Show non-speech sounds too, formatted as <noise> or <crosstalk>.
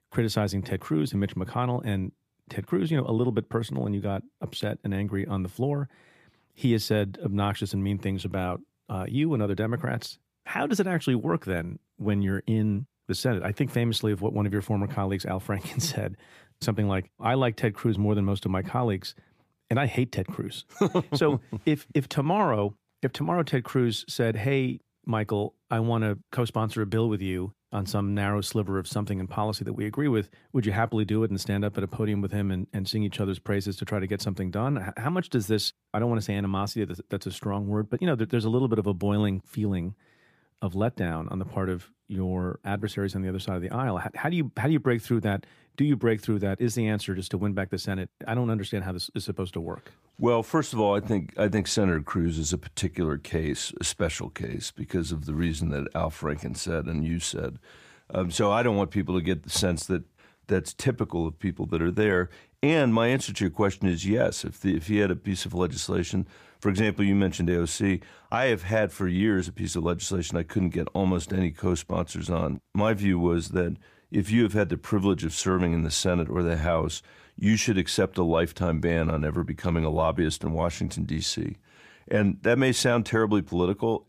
criticizing Ted Cruz and Mitch McConnell and Ted Cruz, you know, a little bit personal and you got upset and angry on the floor. He has said obnoxious and mean things about uh, you and other Democrats. How does it actually work then when you're in the Senate? I think famously of what one of your former colleagues, Al Franken, said, something like, "I like Ted Cruz more than most of my colleagues, and I hate Ted Cruz." <laughs> so if if tomorrow, if tomorrow Ted Cruz said, "Hey, Michael, I want to co-sponsor a bill with you." On some narrow sliver of something in policy that we agree with, would you happily do it and stand up at a podium with him and, and sing each other's praises to try to get something done? How much does this? I don't want to say animosity—that's a strong word—but you know, there's a little bit of a boiling feeling of letdown on the part of your adversaries on the other side of the aisle how, how, do you, how do you break through that do you break through that is the answer just to win back the senate i don't understand how this is supposed to work well first of all i think, I think senator cruz is a particular case a special case because of the reason that al franken said and you said um, so i don't want people to get the sense that that's typical of people that are there and my answer to your question is yes. If, the, if he had a piece of legislation, for example, you mentioned AOC. I have had for years a piece of legislation I couldn't get almost any co sponsors on. My view was that if you have had the privilege of serving in the Senate or the House, you should accept a lifetime ban on ever becoming a lobbyist in Washington, D.C. And that may sound terribly political.